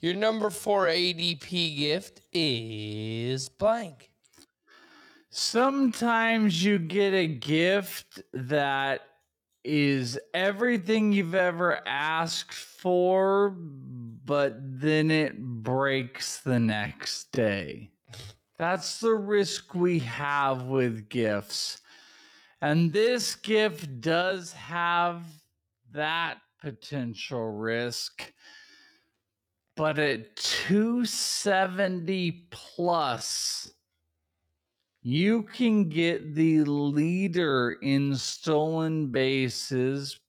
Your number 4 ADP gift is blank. Sometimes you get a gift that is everything you've ever asked for, but then it breaks the next day. That's the risk we have with gifts. And this gift does have that potential risk. But at 270 plus, you can get the leader in stolen bases